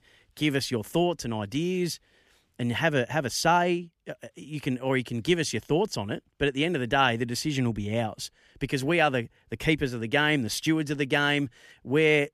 give us your thoughts and ideas. And have a, have a say, you can, or you can give us your thoughts on it. But at the end of the day, the decision will be ours because we are the, the keepers of the game, the stewards of the game. We're